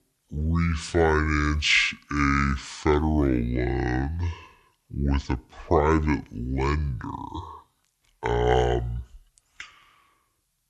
refinance a federal loan with a private lender. Um,